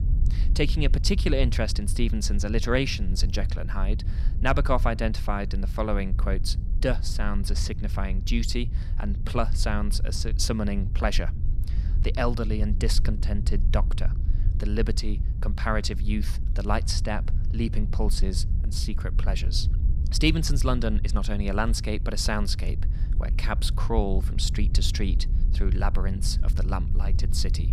Taking a particular interest in Stevenson's alliterations in Jekyll and Hyde, Nabokov identified in the following quotes, d sounds as signifying duty and pl sounds as summoning pleasure. The elderly and discontented doctor, the liberty, comparative youth, the light step, leaping pulses, and secret pleasures. Stevenson's London is not only a landscape but a soundscape, where cabs crawl from street to street. Through labyrinths of the lamp-lighted city,